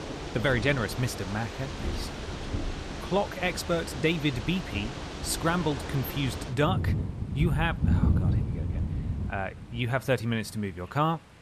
the very generous mr macca thank you so much clock expert david bp scrambled confused duck you have oh god here we go again. Uh, you have 30 minutes to move your car.